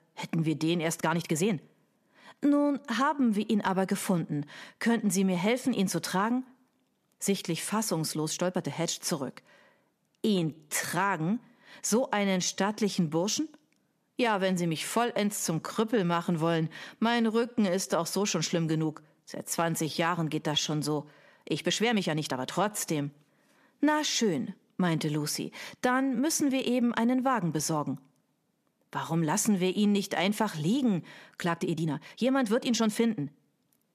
hätten wir den erst gar nicht gesehen. Nun haben wir ihn aber gefunden. Könnten Sie mir helfen, ihn zu tragen? Sichtlich fassungslos stolperte Hedge zurück. Ihn tragen? So einen stattlichen Burschen? Ja, wenn Sie mich vollends zum Krüppel machen wollen. Mein Rücken ist auch so schon schlimm genug. Seit zwanzig Jahren geht das schon so. Ich beschwer mich ja nicht, aber trotzdem. Na schön, meinte Lucy. Dann müssen wir eben einen Wagen besorgen. Warum lassen wir ihn nicht einfach liegen, klagte Edina. Jemand wird ihn schon finden.